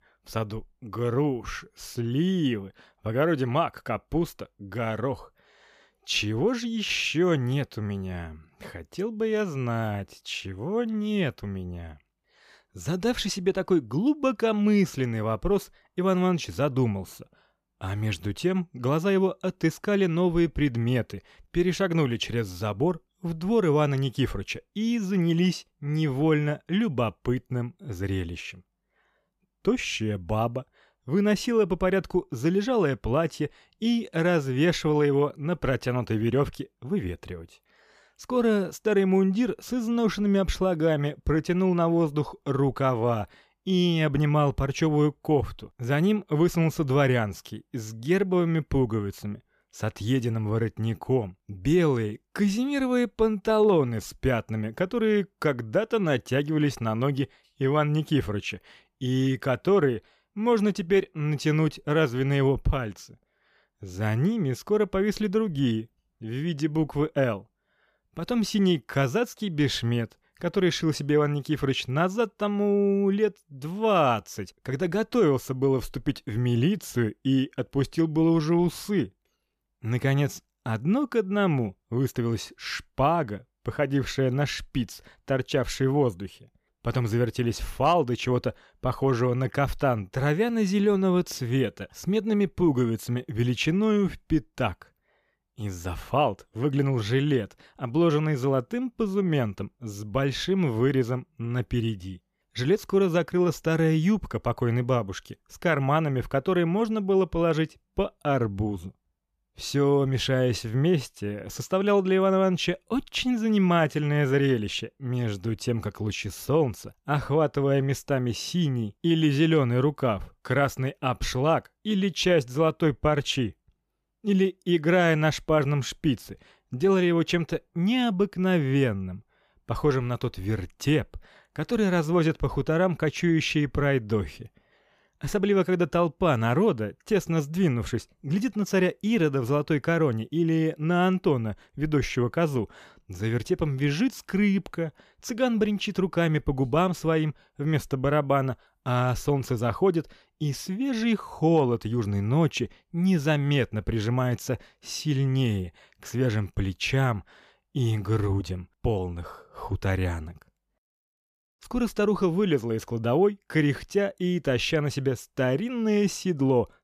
в саду груши, сливы, в огороде мак, капуста, горох. Чего же еще нет у меня? Хотел бы я знать, чего нет у меня? Задавший себе такой глубокомысленный вопрос, Иван Иванович задумался. А между тем, глаза его отыскали новые предметы, перешагнули через забор в двор Ивана Никифоровича и занялись невольно любопытным зрелищем тощая баба выносила по порядку залежалое платье и развешивала его на протянутой веревке выветривать. Скоро старый мундир с изношенными обшлагами протянул на воздух рукава и обнимал парчевую кофту. За ним высунулся дворянский с гербовыми пуговицами, с отъеденным воротником, белые казимировые панталоны с пятнами, которые когда-то натягивались на ноги Ивана Никифоровича и которые можно теперь натянуть разве на его пальцы. За ними скоро повисли другие, в виде буквы «Л». Потом синий казацкий бешмет, который шил себе Иван Никифорович назад тому лет двадцать, когда готовился было вступить в милицию и отпустил было уже усы. Наконец, одно к одному выставилась шпага, походившая на шпиц, торчавший в воздухе потом завертелись фалды чего-то похожего на кафтан травяно-зеленого цвета с медными пуговицами величиною в пятак. Из-за фалд выглянул жилет, обложенный золотым позументом с большим вырезом напереди. Жилет скоро закрыла старая юбка покойной бабушки с карманами, в которые можно было положить по арбузу. Все, мешаясь вместе, составляло для Ивана Ивановича очень занимательное зрелище, между тем, как лучи солнца, охватывая местами синий или зеленый рукав, красный обшлаг или часть золотой парчи, или играя на шпажном шпице, делали его чем-то необыкновенным, похожим на тот вертеп, который развозят по хуторам кочующие пройдохи. Особливо, когда толпа народа, тесно сдвинувшись, глядит на царя Ирода в золотой короне или на Антона, ведущего козу. За вертепом вижит скрипка, цыган бренчит руками по губам своим вместо барабана, а солнце заходит, и свежий холод южной ночи незаметно прижимается сильнее к свежим плечам и грудям полных хуторянок. Скоро старуха вылезла из кладовой, кряхтя и таща на себе старинное седло